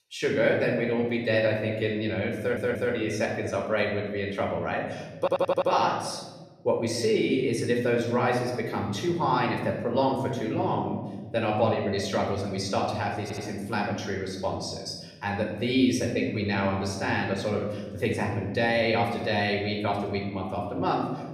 sh- sugar, then we'd all be dead, I think, in, you know, 30 seconds, our brain would be in trouble, right? But what we see is that if those rises become too high and if they're prolonged for too long, then our body really struggles, and we start to have these inflammatory responses, and that these I think we now understand are sort of the things that happen day after day, week after week, month after month,